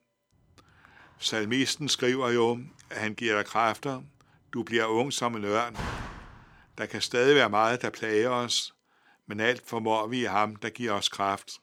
Salmisten skriver jo, at han giver dig kræfter, du bliver ung som en ørn, der kan stadig være meget, der plager os, men alt formår vi i ham, der giver os kraft.